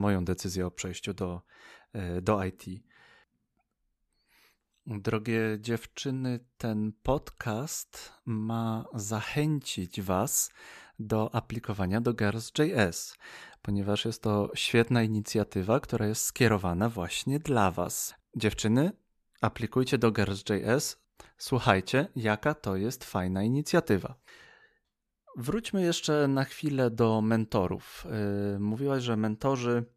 moją decyzję o przejściu do, do IT. Drogie dziewczyny, ten podcast ma zachęcić Was. Do aplikowania do GersJS, ponieważ jest to świetna inicjatywa, która jest skierowana właśnie dla Was. Dziewczyny, aplikujcie do GersJS. Słuchajcie, jaka to jest fajna inicjatywa. Wróćmy jeszcze na chwilę do mentorów. Mówiłaś, że mentorzy